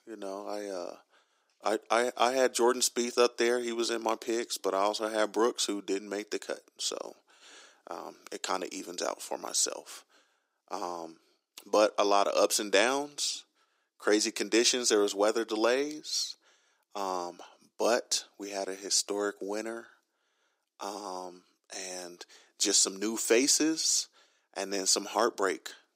You know, I uh I I, I had Jordan Speith up there, he was in my picks, but I also had Brooks who didn't make the cut. So um it kinda evens out for myself. Um but a lot of ups and downs, crazy conditions, there was weather delays. Um, but we had a historic winner um and just some new faces, and then some heartbreak